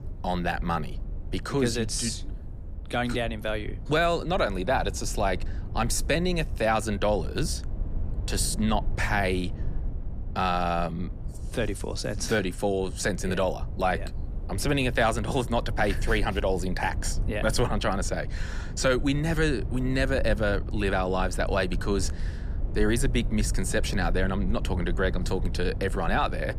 on that money because, because it's, it's going down c- in value. Well, not only that, it's just like I'm spending thousand dollars. To not pay um, thirty four cents, thirty four cents in yeah. the dollar. Like yeah. I'm spending a thousand dollars not to pay three hundred dollars in tax. Yeah. that's what I'm trying to say. So we never, we never ever live our lives that way because there is a big misconception out there. And I'm not talking to Greg. I'm talking to everyone out there.